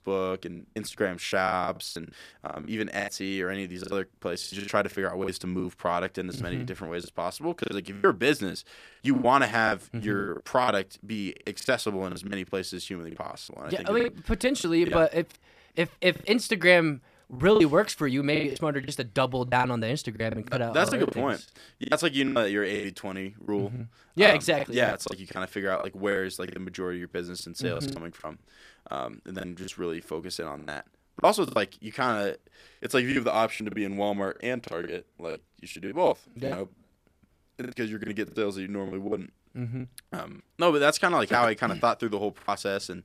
and Instagram shops, and um, even Etsy or any of these other places. Just try to figure out ways to move product in as mm-hmm. many different ways as possible. Because like if you're a business, you want to have mm-hmm. your product be accessible in as many places as humanly possible. And yeah, I, think I it, mean potentially, yeah. but if if if Instagram. Really works for you, maybe it's smarter just to double down on the Instagram and that, cut out. That's a other good things. point. Yeah, it's like you know that your 80 20 rule. Mm-hmm. Yeah, um, exactly. Yeah, it's like you kind of figure out like where is like the majority of your business and sales mm-hmm. coming from um, and then just really focus in on that. But also, it's like you kind of, it's like if you have the option to be in Walmart and Target, like you should do both. Yeah. You know? It's because you're going to get sales that you normally wouldn't. Mm-hmm. Um, no, but that's kind of like how I kind of thought through the whole process. And